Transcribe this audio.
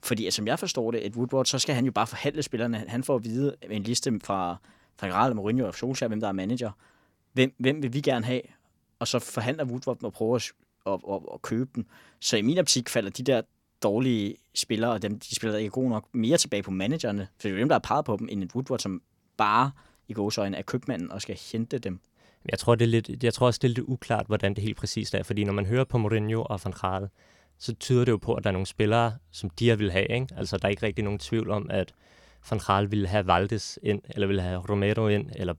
Fordi som altså, jeg forstår det, at Woodward, så skal han jo bare forhandle spillerne. Han, han får at vide en liste fra... Takeral, Mourinho og Solskjaer, hvem der er manager. Hvem, hvem vil vi gerne have? Og så forhandler Woodward med at prøve at, at, at, købe dem. Så i min optik falder de der dårlige spillere, og dem, de spiller ikke gode nok, mere tilbage på managerne. fordi det er dem, der er parret på dem, end Woodward, som bare i gode øjne er købmanden og skal hente dem. Jeg tror, det er lidt, jeg tror også, det er lidt uklart, hvordan det helt præcist er. Fordi når man hører på Mourinho og Van Rade, så tyder det jo på, at der er nogle spillere, som de er vil have. Ikke? Altså, der er ikke rigtig nogen tvivl om, at Van Jarl ville have Valdes ind, eller ville have Romero ind, eller